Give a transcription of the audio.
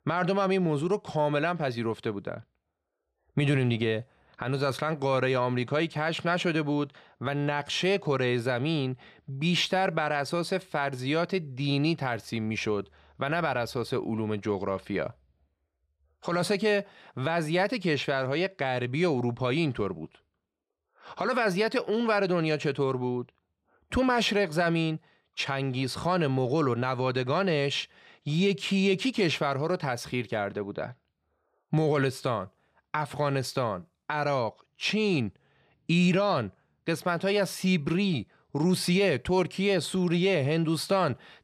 مردم هم این موضوع رو کاملا پذیرفته بودن. میدونیم دیگه هنوز اصلا قاره آمریکایی کشف نشده بود و نقشه کره زمین بیشتر بر اساس فرضیات دینی ترسیم میشد و نه بر اساس علوم جغرافیا. خلاصه که وضعیت کشورهای غربی و اروپایی اینطور بود. حالا وضعیت اون ور دنیا چطور بود؟ تو مشرق زمین چنگیزخان مغول و نوادگانش یکی یکی کشورها رو تسخیر کرده بودن مغولستان، افغانستان، عراق، چین، ایران، قسمت های سیبری، روسیه، ترکیه، سوریه، هندوستان،